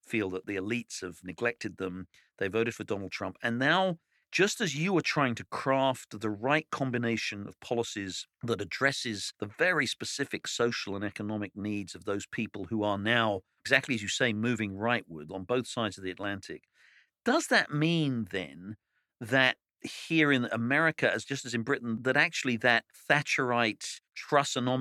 feel that the elites have neglected them they voted for donald trump and now just as you are trying to craft the right combination of policies that addresses the very specific social and economic needs of those people who are now, exactly as you say, moving rightward on both sides of the Atlantic, does that mean then that here in America, as just as in Britain, that actually that Thatcherite